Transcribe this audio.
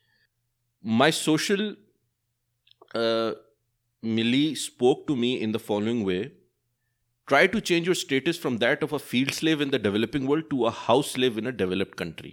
my social milli spoke to me in the following way Try to change your status from that of a field slave in the developing world to a house slave in a developed country